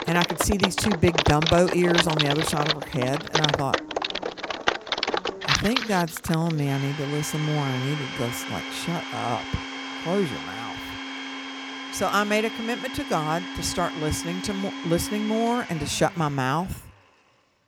and I could see these two big Dumbo ears on the other side of her head, and I thought, I think God's telling me I need to listen more. I needed to just like shut up, close your mouth. So I made a commitment to God to start listening to more, listening more and to shut my mouth.